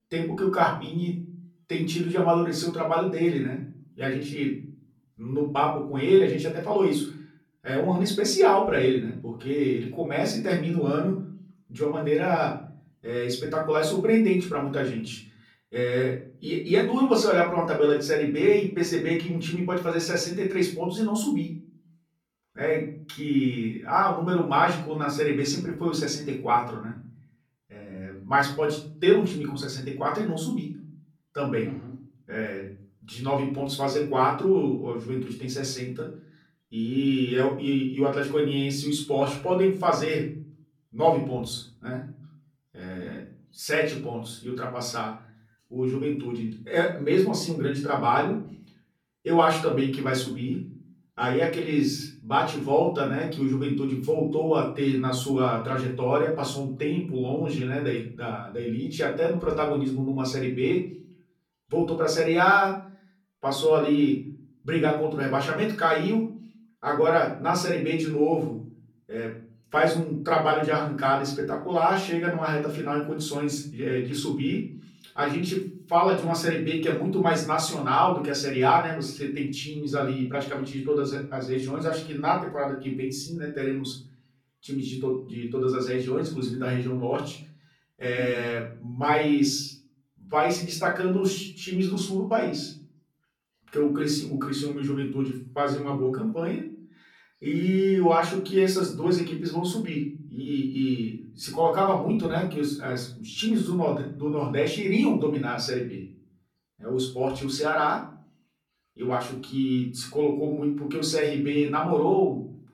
tempo que o Carpini tem tido de amadurecer o trabalho dele, né? E a gente, no papo com ele, a gente até falou isso. É um ano especial para ele, né? Porque ele começa e termina o ano de uma maneira é, espetacular e surpreendente para muita gente. É. E, e é duro você olhar para uma tabela de Série B e perceber que um time pode fazer 63 pontos e não subir. É que... Ah, o número mágico na Série B sempre foi o 64, né? É, mas pode ter um time com 64 e não subir também. Uhum. É, de 9 pontos fazer 4, a juventude tem 60. E o atlético Goianiense, e o esporte podem fazer nove pontos, né? 7 é, uhum. pontos e ultrapassar o Juventude é mesmo assim um grande trabalho eu acho também que vai subir aí aqueles bate volta né que o Juventude voltou a ter na sua trajetória passou um tempo longe né da, da, da elite até no protagonismo numa série B voltou para a série A passou ali brigar contra o rebaixamento caiu agora na série B de novo é, faz um trabalho de arrancada espetacular chega numa reta final em condições de, de subir a gente fala de uma série B que é muito mais nacional do que a série A, né? Você tem times ali praticamente de todas as regiões, acho que na temporada que vem sim, né? Teremos times de, to- de todas as regiões, inclusive da região norte, é, mas vai se destacando os times do sul do país. Porque o Criciúma e o, Crici- o Juventude fazem uma boa campanha, e eu acho que essas duas equipes vão subir. E, e se colocava muito né que os, os times do, Nord, do Nordeste iriam dominar a Série B. É, o esporte e o Ceará. Eu acho que se colocou muito porque o CRB namorou